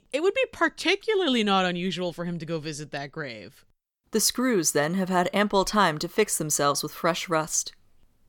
it would be particularly not unusual for him to go visit that grave. the screws then have had ample time to fix themselves with fresh rust